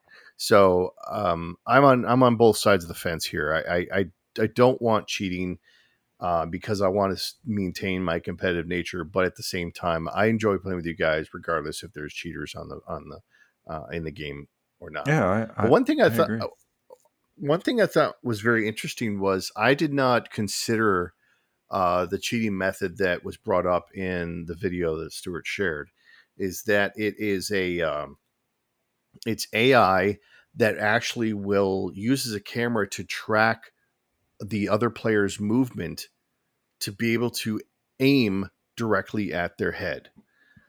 So um, I'm on I'm on both sides of the fence here. I I I, I don't want cheating. Uh, because I want to maintain my competitive nature but at the same time I enjoy playing with you guys regardless if there's cheaters on the on the uh, in the game or not Yeah, I, one I, thing I, I thought agree. one thing I thought was very interesting was I did not consider uh, the cheating method that was brought up in the video that Stuart shared is that it is a um, it's AI that actually will use as a camera to track the other player's movement to be able to aim directly at their head